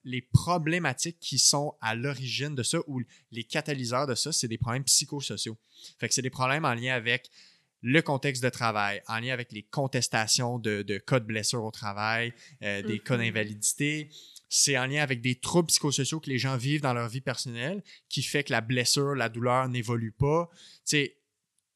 les problématiques qui sont à l'origine de ça ou les catalyseurs de ça, c'est des problèmes psychosociaux. Fait que c'est des problèmes en lien avec le contexte de travail, en lien avec les contestations de, de cas de blessure au travail, euh, des mmh. cas d'invalidité. C'est en lien avec des troubles psychosociaux que les gens vivent dans leur vie personnelle qui fait que la blessure, la douleur n'évolue pas. T'sais,